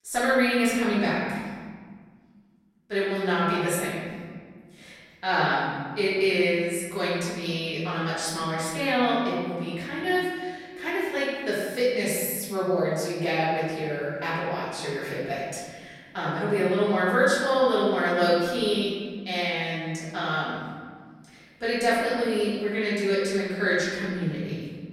summer reading is coming back but it will not be the same um it is going to be on a much smaller scale it will be kind of kind of like the fitness rewards you get with your apple watch or your fitbit um, it'll be a little more virtual a little more low key and um, but it definitely we're going to do it to encourage community